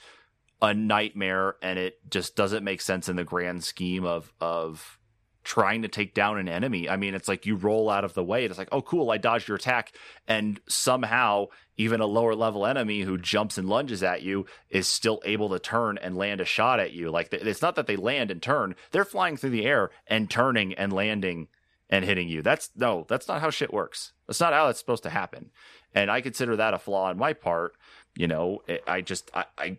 a nightmare and it just doesn't make sense in the grand scheme of of trying to take down an enemy i mean it's like you roll out of the way and it's like oh cool i dodged your attack and somehow even a lower level enemy who jumps and lunges at you is still able to turn and land a shot at you like it's not that they land and turn they're flying through the air and turning and landing and hitting you that's no that's not how shit works that's not how it's supposed to happen and i consider that a flaw on my part you know i just i i,